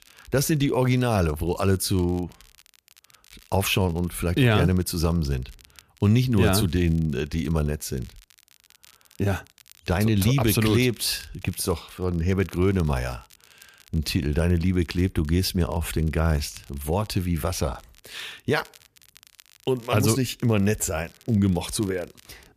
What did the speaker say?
Das sind die Originale, wo alle zu aufschauen und vielleicht ja. gerne mit zusammen sind. Und nicht nur ja. zu denen, die immer nett sind. Ja. Deine so, so Liebe absolut. klebt, gibt es doch von Herbert Grönemeyer einen Titel. Deine Liebe klebt, du gehst mir auf den Geist. Worte wie Wasser. Ja. Und man, man also muss nicht immer nett sein, um gemocht zu werden.